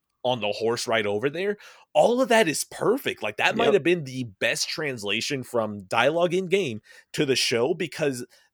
on the horse right over there. All of that is perfect. Like that yep. might have been the best translation from dialogue in game to the show because